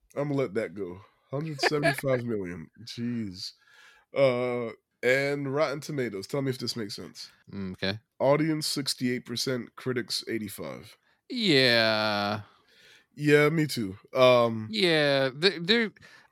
I'm gonna let that go. 175 million. Jeez. Uh and Rotten Tomatoes. Tell me if this makes sense. Okay. Audience 68%, critics 85. Yeah. Yeah, me too. Um Yeah. They're,